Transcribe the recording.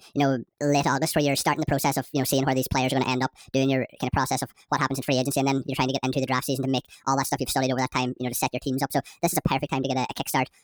you know, late august where you're starting the process of you know seeing where these players are going to end up doing your kind of process of what happens in free agency and then you're trying to get into the draft season to make all that stuff you've studied over that time you know to set your teams up so this is a perfect time to get a, a kickstart